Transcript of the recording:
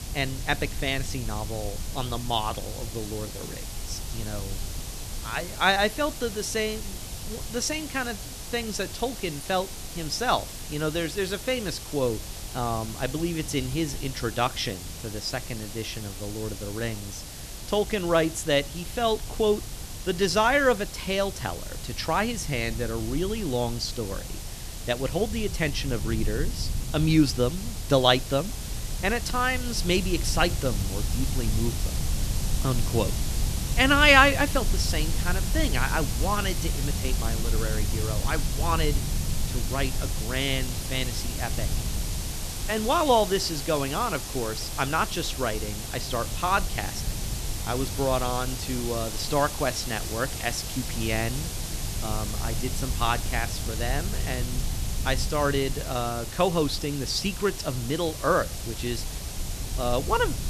an epic fantasy novel on the model of the Lord of the Rings. You know. I, I felt the, the, same, the same kind of things that Tolkien felt himself. You know, there's, there's a famous quote. Um, I believe it's in his introduction to the second edition of The Lord of the Rings. Tolkien writes that he felt, quote, the desire of a tale teller to try his hand at a really long story that would hold the attention of readers, amuse them, delight them, and at times maybe excite them or deeply move them, unquote. And I, I, I felt the same kind of thing. I, I wanted to imitate my literary hero. I wanted to write a grand fantasy epic. And while all this is going on, of course, I'm not just writing, I start podcasting. I was brought on to uh, the StarQuest Network, SQPN. Um, I did some podcasts for them, and I started uh, co hosting The Secrets of Middle Earth, which is uh, one of